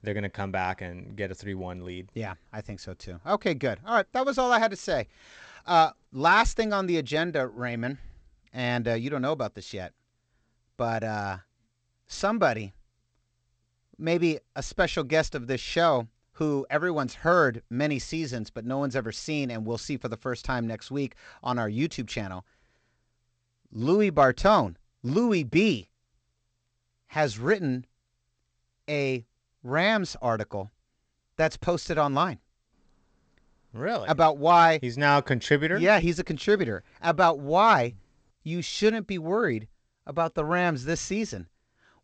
going to come back and get a three-one lead. Yeah, I think so too. Okay, good. All right, that was all I had to say. Uh, last thing on the agenda, Raymond, and uh, you don't know about this yet, but uh, somebody, maybe a special guest of this show, who everyone's heard many seasons, but no one's ever seen, and we'll see for the first time next week on our YouTube channel, Louis Bartone. Louis B has written a Rams article that's posted online. Really? About why. He's now a contributor? Yeah, he's a contributor. About why you shouldn't be worried about the Rams this season.